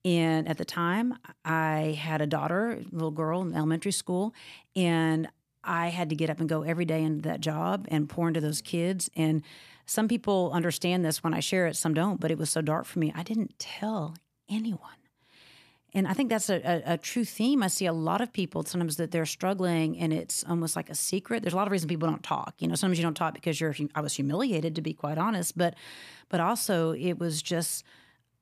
And at the time, I had a daughter, a little girl in elementary school, and i had to get up and go every day into that job and pour into those kids and some people understand this when i share it some don't but it was so dark for me i didn't tell anyone and i think that's a, a, a true theme i see a lot of people sometimes that they're struggling and it's almost like a secret there's a lot of reasons people don't talk you know sometimes you don't talk because you're i was humiliated to be quite honest but but also it was just